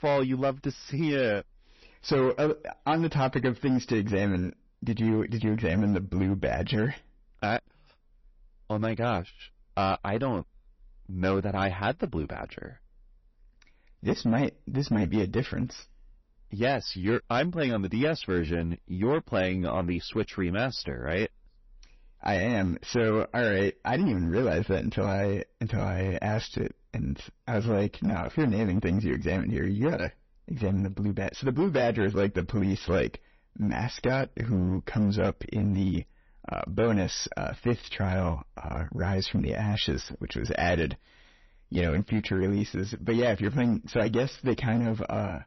You love to see it. So, uh, on the topic of things to examine, did you did you examine the blue badger? I, oh my gosh! Uh I don't know that I had the blue badger. This might this might be a difference. Yes, you're I'm playing on the DS version. You're playing on the Switch remaster, right? I am. So alright. I didn't even realize that until I until I asked it. And I was like, no, if you're naming things you examined here, you gotta examine the blue Badger. so the blue badger is like the police like mascot who comes up in the uh, bonus uh fifth trial, uh Rise from the Ashes, which was added, you know, in future releases. But yeah, if you're playing so I guess they kind of uh